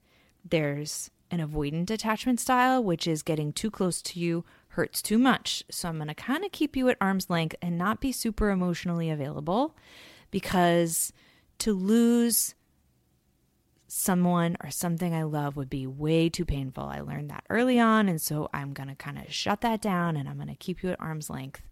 there's an avoidant attachment style, which is getting too close to you hurts too much. So I'm going to kind of keep you at arm's length and not be super emotionally available because. To lose someone or something I love would be way too painful. I learned that early on, and so I'm gonna kind of shut that down and I'm gonna keep you at arm's length